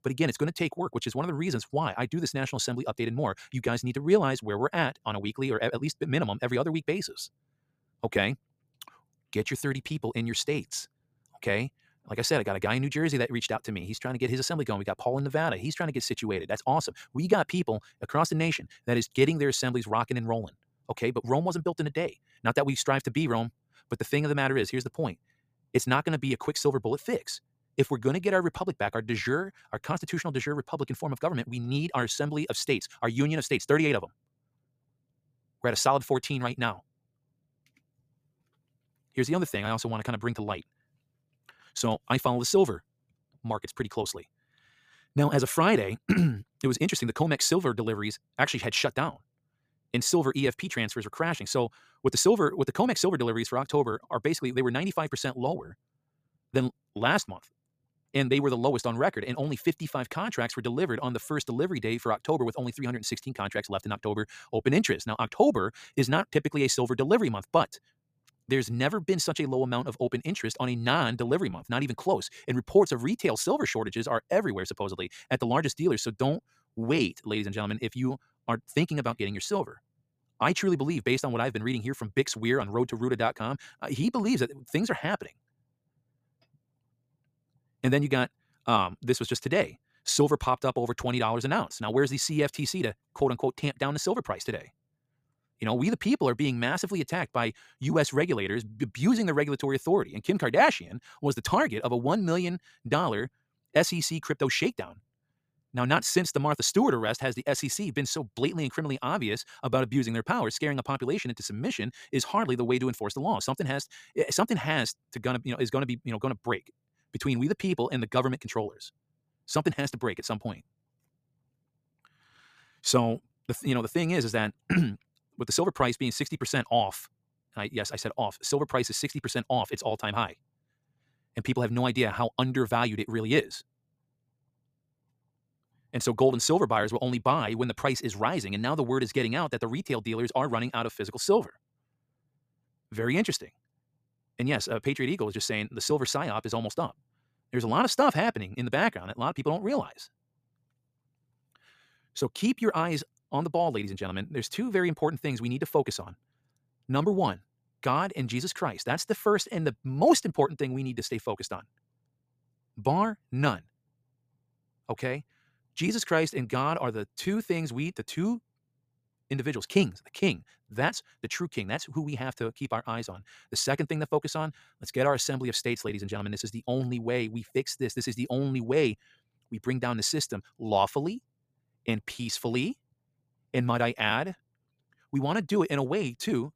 But again, it's going to take work, which is one of the reasons why I do this National Assembly update and more. You guys need to realize where we're at on a weekly or at least minimum every other week basis. Okay. Get your 30 people in your states. Okay. Like I said, I got a guy in New Jersey that reached out to me. He's trying to get his assembly going. We got Paul in Nevada. He's trying to get situated. That's awesome. We got people across the nation that is getting their assemblies rocking and rolling. Okay. But Rome wasn't built in a day. Not that we strive to be Rome, but the thing of the matter is here's the point it's not going to be a quick silver bullet fix. If we're going to get our republic back, our de jure, our constitutional de jure republican form of government, we need our assembly of states, our union of states, 38 of them. We're at a solid 14 right now. Here's the other thing I also want to kind of bring to light. So I follow the silver markets pretty closely. Now, as of Friday, it was interesting the comex silver deliveries actually had shut down and silver efp transfers were crashing so with the silver with the comex silver deliveries for october are basically they were 95% lower than last month and they were the lowest on record. And only 55 contracts were delivered on the first delivery day for October, with only 316 contracts left in October open interest. Now, October is not typically a silver delivery month, but there's never been such a low amount of open interest on a non delivery month, not even close. And reports of retail silver shortages are everywhere, supposedly, at the largest dealers. So don't Wait, ladies and gentlemen, if you are thinking about getting your silver. I truly believe, based on what I've been reading here from Bix Weir on roadtaruta.com, uh, he believes that things are happening. And then you got um, this was just today. Silver popped up over $20 an ounce. Now, where's the CFTC to quote unquote tamp down the silver price today? You know, we the people are being massively attacked by U.S. regulators b- abusing the regulatory authority. And Kim Kardashian was the target of a one million dollar SEC crypto shakedown. Now, not since the Martha Stewart arrest has the SEC been so blatantly and criminally obvious about abusing their power, scaring a population into submission. Is hardly the way to enforce the law. Something has something has to gonna, you know, is gonna be, you know, gonna break between we the people and the government controllers. Something has to break at some point. So, the, th- you know, the thing is, is that with the silver price being 60% off, and I, yes, I said off, silver price is 60% off its all time high. And people have no idea how undervalued it really is. And so gold and silver buyers will only buy when the price is rising. And now the word is getting out that the retail dealers are running out of physical silver. Very interesting. And yes, uh, Patriot Eagle is just saying the silver PSYOP is almost up. There's a lot of stuff happening in the background that a lot of people don't realize. So keep your eyes on the ball, ladies and gentlemen, there's two very important things we need to focus on. Number one, God and Jesus Christ. That's the first and the most important thing we need to stay focused on. Bar none. Okay? Jesus Christ and God are the two things we, the two individuals, kings, the king. That's the true king. That's who we have to keep our eyes on. The second thing to focus on let's get our assembly of states, ladies and gentlemen. This is the only way we fix this. This is the only way we bring down the system lawfully and peacefully. And might I add, we want to do it in a way too,